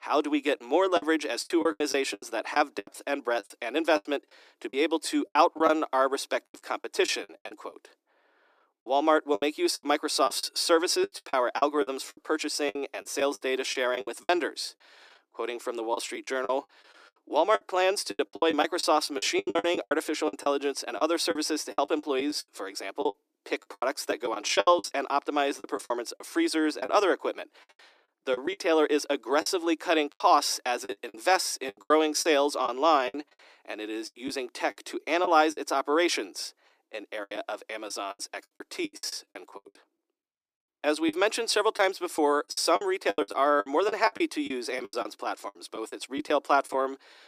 How do we get more leverage as two organizations that have depth and breadth and investment to be able to outrun our respective competition, end quote. Walmart will make use of Microsoft's services to power algorithms for purchasing and sales data sharing with vendors quoting from the wall street journal walmart plans to deploy microsoft's machine learning artificial intelligence and other services to help employees for example pick products that go on shelves and optimize the performance of freezers and other equipment the retailer is aggressively cutting costs as it invests in growing sales online and it is using tech to analyze its operations an area of amazon's expertise end quote as we've mentioned several times before, some retailers are more than happy to use Amazon's platforms, both its retail platform